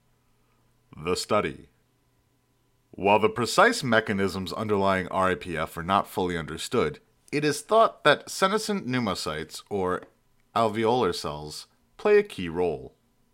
the study while the precise mechanisms underlying ripf are not fully understood it is thought that senescent pneumocytes or alveolar cells play a key role.